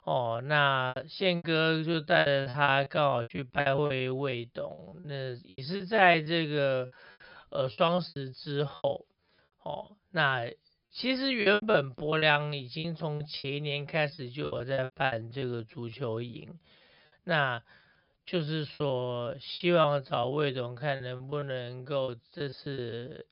哦，那宪哥就带着他刚好去拜会魏董，那也是在这个呃双十之后。哦，那其实原本伯良已经从前一年开始就有在办这个足球营，那就是说希望找魏董看能不能够，这是